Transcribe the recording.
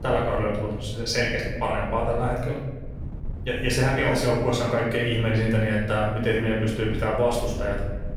tällä kaudella tullut selkeästi parempaa tällä hetkellä. Ja, ja, sehän mikä tässä on kaikkein ihmeellisintä, niin että miten hyvin ne pystyy pitämään vastustajat